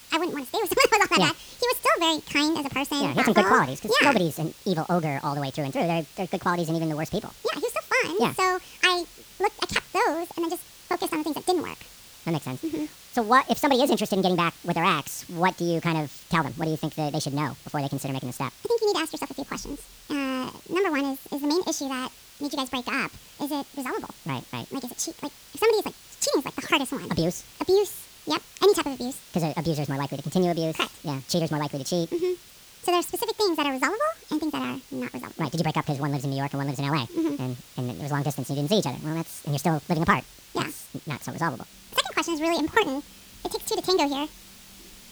I wouldn't want to stay with someone that was all that yeah. bad. He was still very kind as a person. Yeah, he thoughtful. had some good qualities because yeah. nobody's an evil ogre all the way through and through. They're, there are good qualities and even the worst people. Yeah, he was still fun. Yeah. so I looked, I kept those, and then just focused on the things that didn't work. That makes sense. Mm-hmm. So, what if somebody is interested in getting back with their ex? What do you kind of tell them? What do you think that they should know before they consider making the step? I think you need to ask yourself a few questions. Uh, number one is is the main issue that made you guys break up. Is it resolvable? Right, right. Like, is it cheat? Like, if somebody is like, cheating is like the hardest one. Abuse. Abuse. Yep. Any type of abuse. Because an abuser is more likely to continue abuse. Correct. Yeah. Cheaters more likely to cheat. Mm-hmm. So there are specific things that are resolvable and things that are not resolvable. Right. Did you break up because one lives in New York and one lives in LA? Mm-hmm. And, and it was long distance and you didn't see each other. Well, that's, and you're still living apart. Yeah, That's not so resolvable. Second question is really important. It takes two to tango. Here,